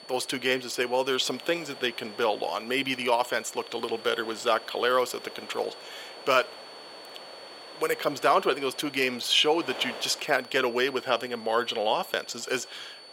Those two games to say, well, there's some things that they can build on. Maybe the offense looked a little better with Zach Caleros at the controls, but when it comes down to it, I think those two games showed that you just can't get away with having a marginal offense. As, as